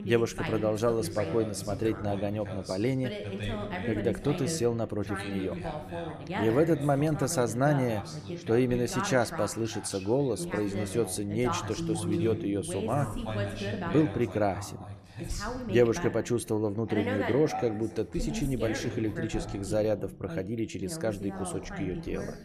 Девушка продолжала спокойно смотреть на огонек на полене, когда кто-то сел напротив нее. И в этот момент осознание, что именно сейчас послышится голос, произнесется нечто, что сведет ее с ума, был прекрасен. Девушка почувствовала внутреннюю дрожь, как будто тысячи небольших электрических зарядов проходили через каждый кусочек ее тела.